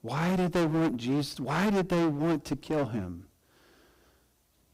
Why did they want Jesus? Why did they want to kill him?